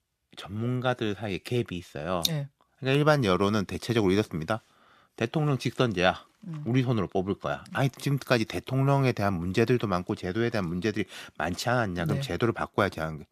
전문가들 사이에 갭이 있어요. 네. 그러니까 일반 여론은 대체적으로 이렇습니다. 대통령 직선제야. 우리 손으로 뽑을 거야 아니 지금까지 대통령에 대한 문제들도 많고 제도에 대한 문제들이 많지 않았냐 그럼 네. 제도를 바꿔야지 는